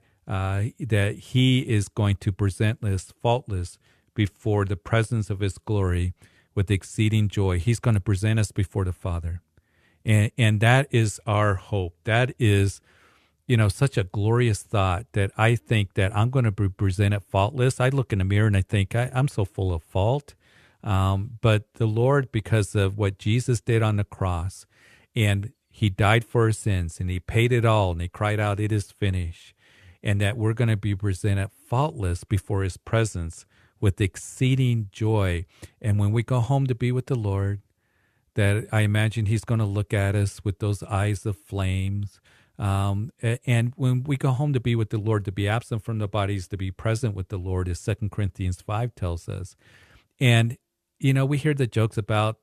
uh, that He is going to present us faultless before the presence of His glory with exceeding joy. He's going to present us before the Father, and and that is our hope. That is. You know, such a glorious thought that I think that I'm going to be presented faultless. I look in the mirror and I think I, I'm so full of fault. Um, but the Lord, because of what Jesus did on the cross and He died for our sins and He paid it all and He cried out, It is finished. And that we're going to be presented faultless before His presence with exceeding joy. And when we go home to be with the Lord, that I imagine He's going to look at us with those eyes of flames. Um, and when we go home to be with the Lord to be absent from the bodies to be present with the Lord as Second Corinthians five tells us, and you know we hear the jokes about